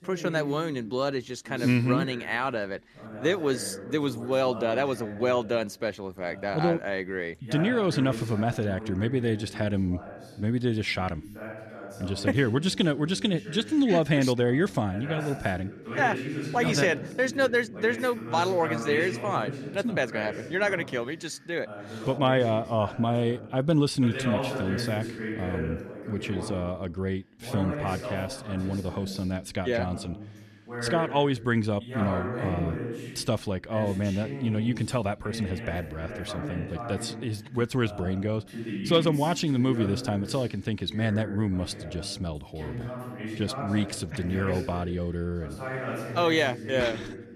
push on that wound, and blood is just kind of Mm -hmm. running out of it, that was that was well done. That was a well done special effect. I I, I agree. De Niro is enough of a method actor. Maybe they just had him. Maybe they just shot him and just said, "Here, we're just gonna, we're just gonna, just in the love handle there. You're fine. You got a little padding." Yeah. Like now you that, said, there's no there's there's no vital organs there. It's fine. Nothing no. bad's gonna happen. You're not gonna kill me. Just do it. But my uh, uh my I've been listening to too much film sack, um, which is a, a great film podcast, and one of the hosts on that, Scott yeah. Johnson. Scott always brings up you know uh, stuff like, oh man, that you know you can tell that person has bad breath or something. Like that's his that's where his brain goes. So as I'm watching the movie this time, that's all I can think is, man, that room must have just smelled horrible, just reeks of De Niro body odor and. Oh, yeah. Yeah.